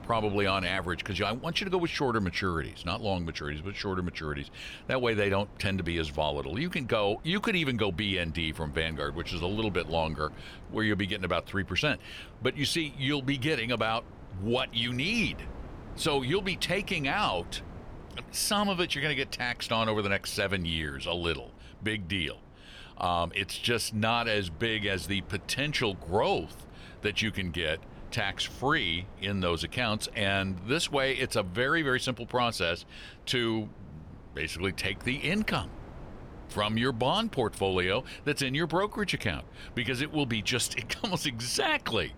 probably on average, because I want you to go with shorter maturities, not long maturities, but shorter maturities. That way they don't tend to be as volatile. You can go, you could even go BND from Vanguard, which is a little bit longer, where you'll be getting about 3%. But you see, you'll be getting about what you need. So you'll be taking out. Some of it you're going to get taxed on over the next seven years, a little. Big deal. Um, it's just not as big as the potential growth that you can get tax free in those accounts. And this way, it's a very, very simple process to basically take the income from your bond portfolio that's in your brokerage account because it will be just almost exactly